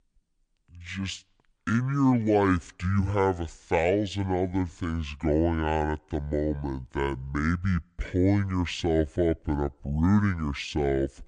Just, in your life, do you have a thousand other things going on at the moment that maybe pulling yourself up and uprooting yourself